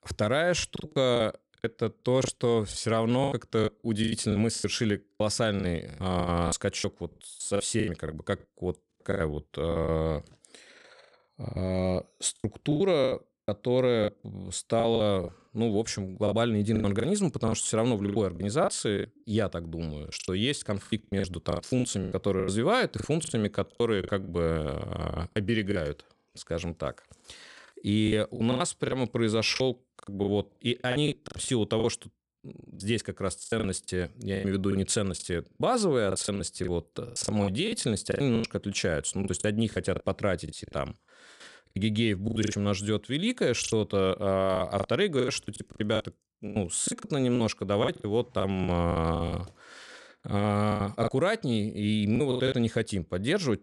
Вторая штука ⁇ это то, что все равно как-то удивительно, мы совершили колоссальный э, скачок вот со всеми, как бы как вот такая вот э, э, структура, которая стала, ну, в общем, глобально единым организмом, потому что все равно в любой организации, я так думаю, что есть конфликт между там, функциями, которые развивают, и функциями, которые как бы э, оберегают, скажем так. И у нас прямо произошел как бы вот... И они там в силу того, что здесь как раз ценности, я имею в виду не ценности базовые, а ценности вот самой деятельности, они немножко отличаются. Ну, то есть одни хотят потратить, и там Эгигей в будущем нас ждет великое что-то, а, а вторые говорят, что типа, ребята, ну, сыкотно немножко, давайте вот там аккуратней, и мы вот это не хотим